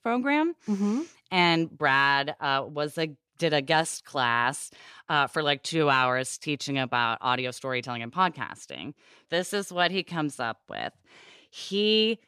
program. Mm-hmm. And Brad uh, was a Did a guest class uh, for like two hours teaching about audio storytelling and podcasting. This is what he comes up with. He